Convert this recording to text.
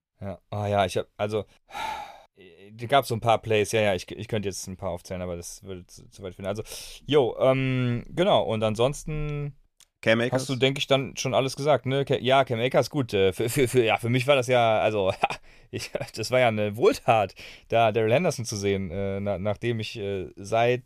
Ja, ah oh ja, ich habe, also, da gab so ein paar Plays, ja, ja, ich, ich könnte jetzt ein paar aufzählen, aber das würde zu, zu weit führen. Also, jo, ähm, genau, und ansonsten Akers? Hast du, denke ich, dann schon alles gesagt, ne? Ja, Cam Akers, gut, für, für, für, ja, für mich war das ja, also, ja, ich, das war ja eine Wohltat, da Daryl Henderson zu sehen, äh, nach, nachdem ich äh, seit